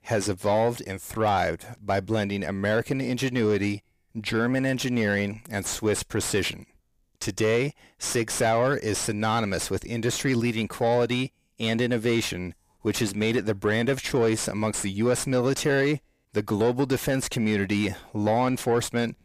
has evolved and thrived by blending American ingenuity, German engineering, and Swiss precision. Today, SIG Sauer is synonymous with industry leading quality and innovation, which has made it the brand of choice amongst the U.S. military. The global defense community, law enforcement,